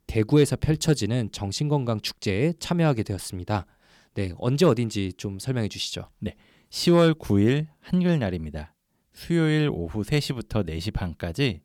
대구에서 펼쳐지는 정신 건강 축제에 참여하게 되었습니다. 네, 언제 어딘지 좀 설명해 주시죠. 네. 10월 9일 한글날입니다. 수요일 오후 3시부터 4시 반까지